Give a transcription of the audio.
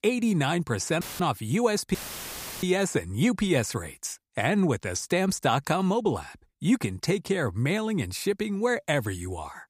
89% off USPS and UPS rates. And with the stamps.com mobile app, you can take care of mailing and shipping wherever you are.